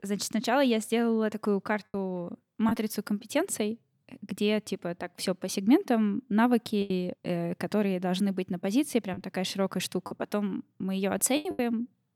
значит, сначала я сделала такую карту, матрицу компетенций, где, типа, так, все по сегментам, навыки, которые должны быть на позиции, прям такая широкая штука. Потом мы ее оцениваем,